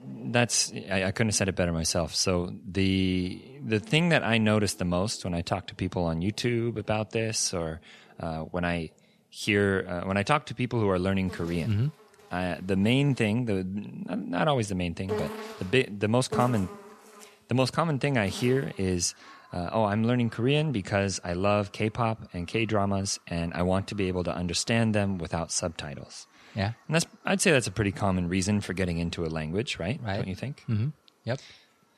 that's I, I couldn't have said it better myself. So the the thing that I notice the most when I talk to people on YouTube about this, or uh, when I hear uh, when I talk to people who are learning Korean, mm-hmm. I, the main thing the not always the main thing, but the bi- the most common the most common thing I hear is, uh, "Oh, I'm learning Korean because I love K-pop and K-dramas, and I want to be able to understand them without subtitles." Yeah, and i would say—that's a pretty common reason for getting into a language, right? right. Don't you think? Mm-hmm. Yep.